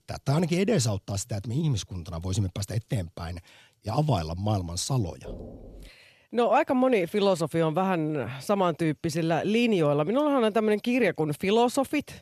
Tai ainakin edesauttaa sitä, että me ihmiskuntana voisimme päästä eteenpäin ja availla maailman saloja. No aika moni filosofi on vähän samantyyppisillä linjoilla. Minullahan on tämmöinen kirja kun Filosofit,